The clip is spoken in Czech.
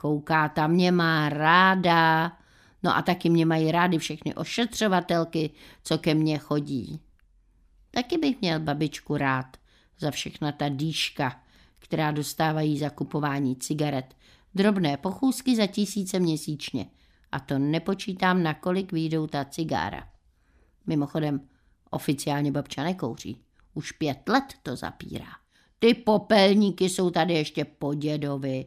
ta mě má ráda. No a taky mě mají rády všechny ošetřovatelky, co ke mně chodí. Taky bych měl babičku rád za všechna ta dýška, která dostávají za kupování cigaret. Drobné pochůzky za tisíce měsíčně. A to nepočítám, nakolik výjdou ta cigára. Mimochodem, oficiálně babča nekouří. Už pět let to zapírá. Ty popelníky jsou tady ještě po dědovi.